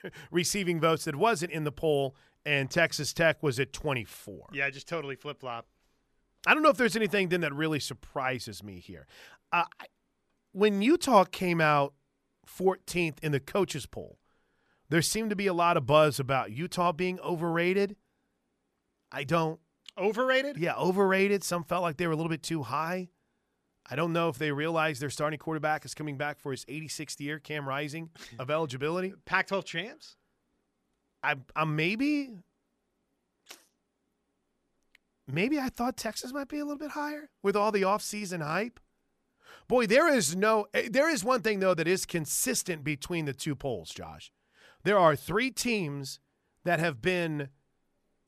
receiving votes that wasn't in the poll. And Texas Tech was at 24. Yeah, just totally flip flop. I don't know if there's anything then that really surprises me here. Uh, I, when Utah came out 14th in the coaches' poll, there seemed to be a lot of buzz about Utah being overrated. I don't overrated. Yeah, overrated. Some felt like they were a little bit too high. I don't know if they realized their starting quarterback is coming back for his 86th year. Cam Rising of eligibility. Pac-12 champs i'm I maybe, maybe i thought texas might be a little bit higher with all the offseason hype boy there is no there is one thing though that is consistent between the two polls josh there are three teams that have been